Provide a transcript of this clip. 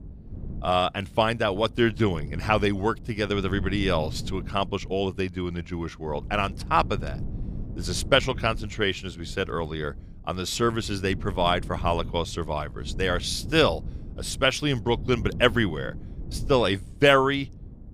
uh, and find out what they're doing and how they work together with everybody else to accomplish all that they do in the Jewish world. And on top of that, there's a special concentration, as we said earlier, on the services they provide for Holocaust survivors. They are still, especially in Brooklyn, but everywhere, still a very